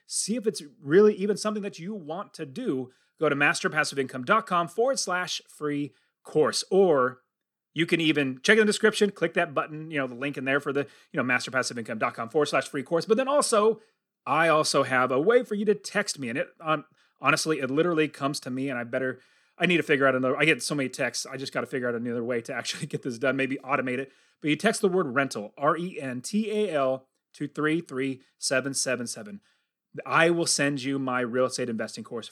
see if it's really even something that you want to do go to masterpassiveincome.com forward slash free course or you can even check in the description click that button you know the link in there for the you know masterpassiveincome.com forward slash free course but then also i also have a way for you to text me and it honestly it literally comes to me and i better I need to figure out another I get so many texts. I just got to figure out another way to actually get this done. Maybe automate it. But you text the word rental, R E N T A L to 33777. I will send you my real estate investing course